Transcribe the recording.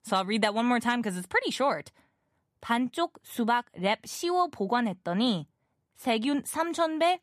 so i'll read that one more time because it's pretty short 반쪽 subak rep shiwo 보관했더니 세균 samsonbe